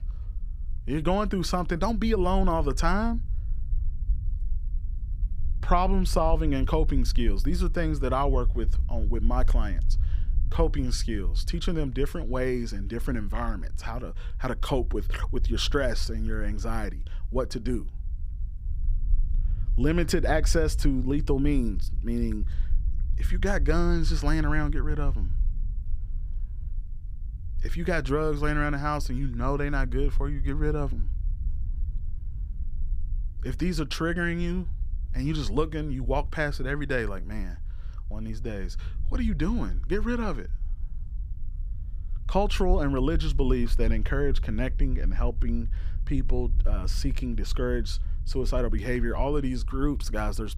You're going through something. Don't be alone all the time. Problem solving and coping skills. These are things that I work with on, with my clients. Coping skills. Teaching them different ways and different environments, how to how to cope with, with your stress and your anxiety, what to do limited access to lethal means meaning if you got guns just laying around get rid of them if you got drugs laying around the house and you know they're not good for you get rid of them if these are triggering you and you just looking you walk past it every day like man one of these days what are you doing get rid of it cultural and religious beliefs that encourage connecting and helping people uh, seeking discouraged Suicidal behavior, all of these groups, guys, there's